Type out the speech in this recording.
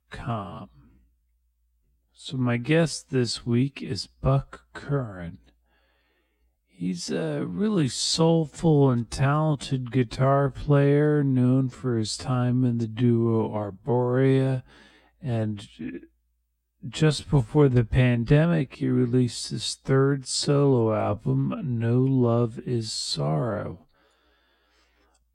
so my guest this week is buck curran he's a really soulful and talented guitar player known for his time in the duo arborea and just before the pandemic he released his third solo album no love is sorrow